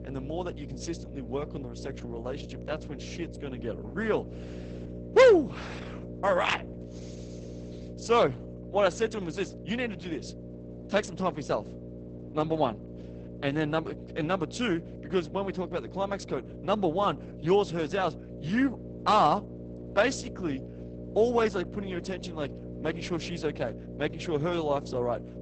and the more that you consistently work on the sexual relationship, that's when shit's going to get real. Woo! All right. So what I said to him was this: you need to do this. Take some time for yourself, number one, and then number and number two, because when we talk about the climax code, number one, yours, hers, ours, you are. Basically, always like putting your attention, like making sure she's okay, making sure her life's all right,